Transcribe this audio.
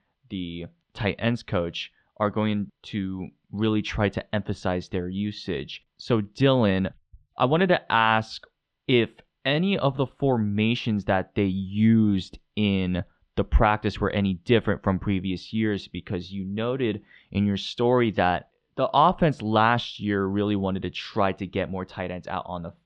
the tight ends coach, are going to really try to emphasize their usage. So, Dylan, I wanted to ask if any of the formations that they used in the practice were any different from previous years because you noted in your story that the offense last year really wanted to try to get more tight ends out on the